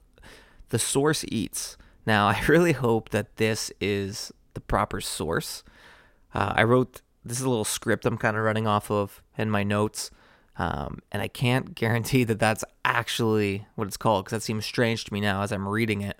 the source eats now i really hope that this is the proper source uh, i wrote this is a little script i'm kind of running off of in my notes um, and I can't guarantee that that's actually what it's called because that seems strange to me now as I'm reading it.